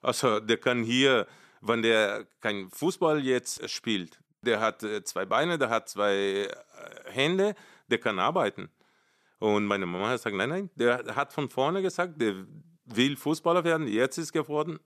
Also der kann hier, wenn der kein Fußball jetzt spielt, der hat zwei Beine, der hat zwei Hände, der kann arbeiten. Und meine Mama hat gesagt, nein, nein, der hat von vorne gesagt, der will Fußballer werden, jetzt ist er geworden